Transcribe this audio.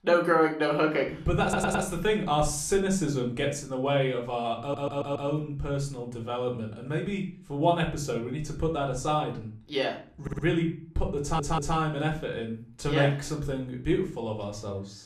no growing no hugging but that's the thing our cynicism gets in the way of our own personal development and maybe for one episode we need to put that aside and yeah. really put the time and effort in to yeah. make something beautiful of ourselves